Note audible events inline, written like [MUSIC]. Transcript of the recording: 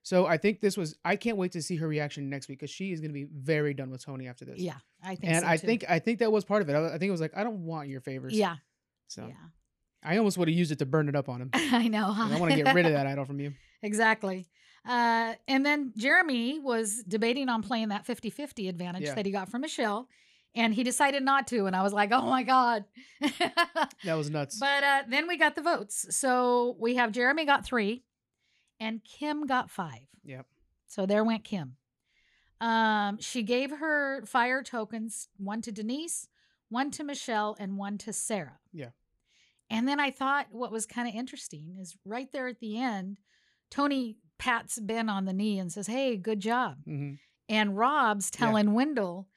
so I think this was. I can't wait to see her reaction next week because she is going to be very done with Tony after this. Yeah, I think. And so And I too. think I think that was part of it. I, I think it was like I don't want your favors. Yeah. So. Yeah. I almost would have used it to burn it up on him. I know. Huh? I want to get rid of that idol from you. [LAUGHS] exactly. Uh, and then Jeremy was debating on playing that 50 50 advantage yeah. that he got from Michelle, and he decided not to. And I was like, oh my God. [LAUGHS] that was nuts. But uh, then we got the votes. So we have Jeremy got three, and Kim got five. Yep. So there went Kim. Um, She gave her fire tokens one to Denise, one to Michelle, and one to Sarah. Yeah. And then I thought, what was kind of interesting is right there at the end, Tony pats Ben on the knee and says, "Hey, good job." Mm-hmm. And Rob's telling yeah. Wendell,